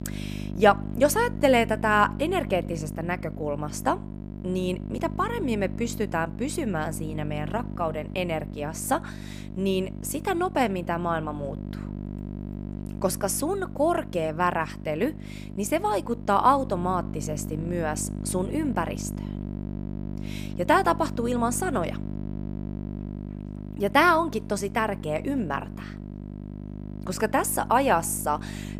Ja jos ajattelee tätä energeettisestä näkökulmasta, niin mitä paremmin me pystytään pysymään siinä meidän rakkauden energiassa, niin sitä nopeammin tämä maailma muuttuu. Koska sun korkea värähtely, niin se vaikuttaa automaattisesti myös sun ympäristöön. Ja tämä tapahtuu ilman sanoja. Ja tämä onkin tosi tärkeä ymmärtää. Koska tässä ajassa